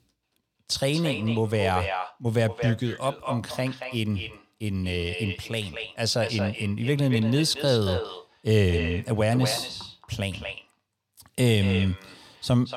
træningen må være, må være bygget op omkring en, en, øh, en plan altså en, en i virkeligheden en nedskrevet øh, awareness plan øh, som,